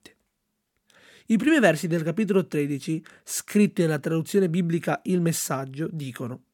I primi versi del capitolo 13, scritti nella traduzione biblica Il Messaggio, dicono